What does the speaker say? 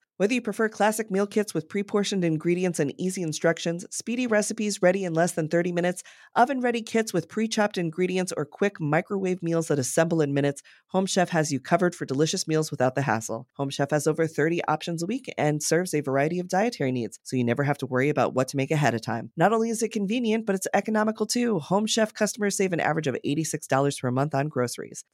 Whether you prefer classic meal kits with pre portioned ingredients and easy instructions, speedy recipes ready in less than 30 minutes, oven ready kits with pre chopped ingredients, or quick microwave meals that assemble in minutes, Home Chef has you covered for delicious meals without the hassle. Home Chef has over 30 options a week and serves a variety of dietary needs, so you never have to worry. About what to make ahead of time. Not only is it convenient, but it's economical too. Home Chef customers save an average of $86 per month on groceries.